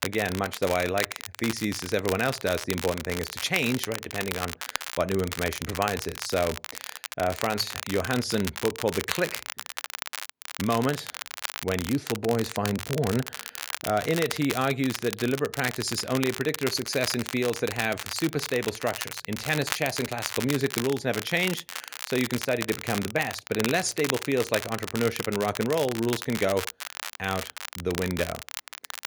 again, much though I like theses as everyone else does, the important thing is to change, right? Depending on what new information provides it. So, uh, Franz Johansson' book called "The Click Moment," when youthful boys find porn. Uh, in it, he argues that deliberate practice is only a predictor of success in fields that have super stable structures. In tennis, chess, and classical music, the rules never change, so you can study to become the best. But in less stable fields like entrepreneurship and rock and roll, rules can go out the window.